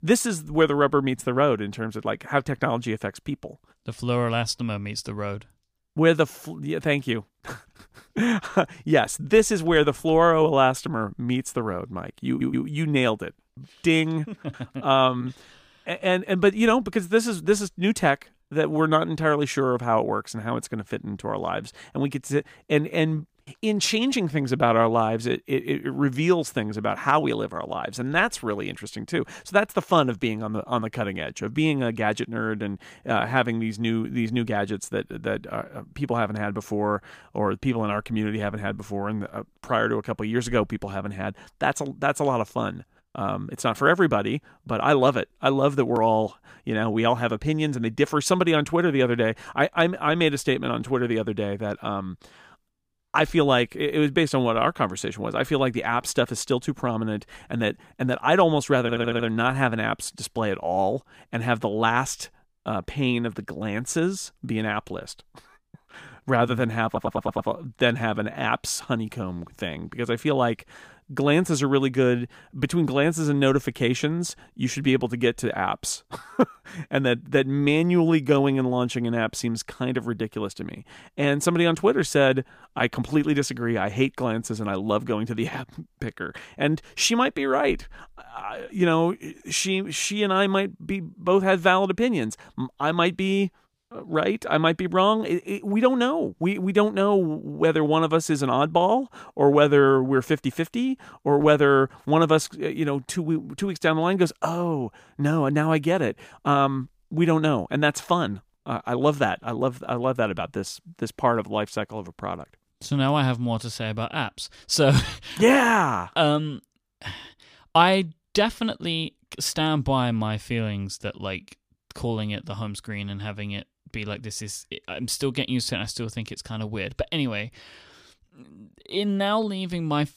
this is where the rubber meets the road in terms of like how technology affects people the fluoroelastomer meets the road where the fl- yeah, thank you. yes, this is where the fluoroelastomer meets the road, Mike. You you nailed it. Ding. um and and but you know, because this is this is new tech that we're not entirely sure of how it works and how it's going to fit into our lives. And we get to, and and in changing things about our lives, it, it, it reveals things about how we live our lives, and that's really interesting too. So that's the fun of being on the on the cutting edge of being a gadget nerd and uh, having these new these new gadgets that that uh, people haven't had before, or people in our community haven't had before, and uh, prior to a couple of years ago, people haven't had. That's a that's a lot of fun. Um, it's not for everybody, but I love it. I love that we're all you know we all have opinions and they differ. Somebody on Twitter the other day, I, I, I made a statement on Twitter the other day that um. I feel like it was based on what our conversation was. I feel like the app stuff is still too prominent, and that and that I'd almost rather not have an apps display at all, and have the last uh, pane of the glances be an app list, rather than have a, than have an apps honeycomb thing, because I feel like. Glances are really good. Between glances and notifications, you should be able to get to apps. and that that manually going and launching an app seems kind of ridiculous to me. And somebody on Twitter said, "I completely disagree. I hate glances and I love going to the app picker." And she might be right. Uh, you know, she she and I might be both have valid opinions. I might be right i might be wrong it, it, we don't know we we don't know whether one of us is an oddball or whether we're 50-50 or whether one of us you know two two weeks down the line goes oh no and now i get it um we don't know and that's fun uh, i love that i love i love that about this this part of life cycle of a product so now i have more to say about apps so yeah um i definitely stand by my feelings that like calling it the home screen and having it be like this is I'm still getting used to it and I still think it's kind of weird but anyway in now leaving my